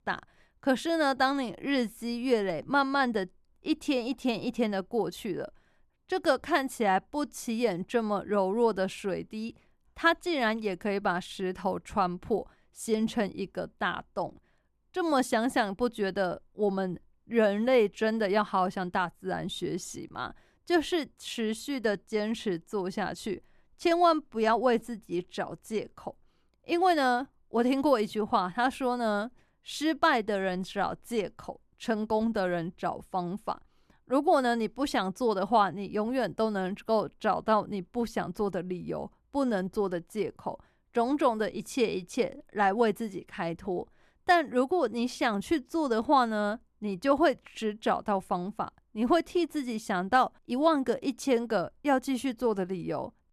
大。可是呢，当你日积月累，慢慢的一天一天一天的过去了。这个看起来不起眼、这么柔弱的水滴，它竟然也可以把石头穿破，形成一个大洞。这么想想，不觉得我们人类真的要好好向大自然学习吗？就是持续的坚持做下去，千万不要为自己找借口。因为呢，我听过一句话，他说呢：“失败的人找借口，成功的人找方法。”如果呢，你不想做的话，你永远都能够找到你不想做的理由、不能做的借口，种种的一切一切来为自己开脱。但如果你想去做的话呢，你就会只找到方法，你会替自己想到一万个、一千个要继续做的理由